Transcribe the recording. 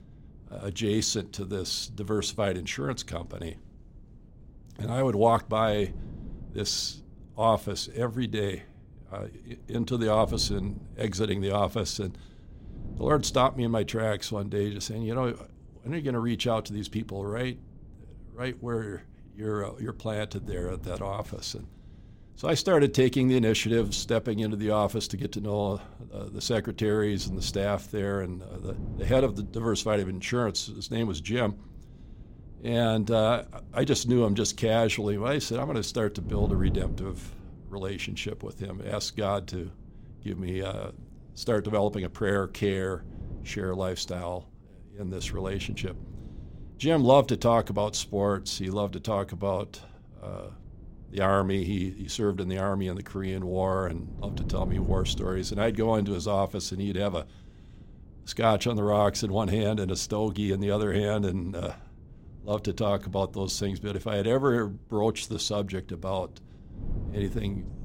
Adjacent to this diversified insurance company, and I would walk by this office every day uh, into the office and exiting the office and the Lord stopped me in my tracks one day just saying, "You know when are you going to reach out to these people right right where you're uh, you're planted there at that office and so, I started taking the initiative, stepping into the office to get to know uh, the secretaries and the staff there, and uh, the, the head of the Diversified Insurance. His name was Jim. And uh, I just knew him just casually. But I said, I'm going to start to build a redemptive relationship with him, ask God to give me, uh, start developing a prayer, care, share lifestyle in this relationship. Jim loved to talk about sports, he loved to talk about. Uh, the Army. He, he served in the Army in the Korean War and loved to tell me war stories. And I'd go into his office and he'd have a scotch on the rocks in one hand and a stogie in the other hand and uh, love to talk about those things. But if I had ever broached the subject about anything